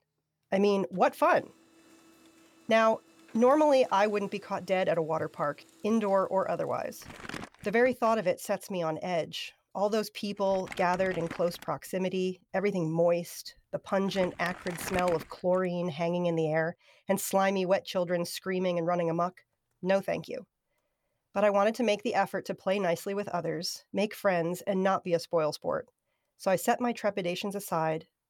I mean, what fun. Now, normally I wouldn't be caught dead at a water park, indoor or otherwise. The very thought of it sets me on edge. All those people gathered in close proximity, everything moist, the pungent, acrid smell of chlorine hanging in the air, and slimy wet children screaming and running amuck. No thank you. But I wanted to make the effort to play nicely with others, make friends, and not be a spoil sport. So I set my trepidations aside.